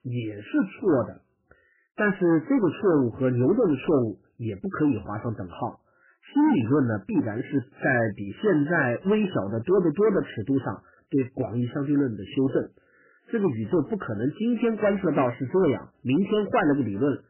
也是错的。但是这个错误和牛顿的错误也不可以划上等号。新理论呢，必然是在比现在微小的多得多的尺度上对广义相对论的修正。这个宇宙不可能今天观测到是这样，明天换了个理论